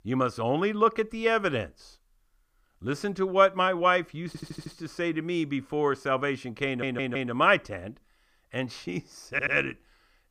you must only look at the evidence. listen to what my wife used to say to me before salvation came to my tent and she said it.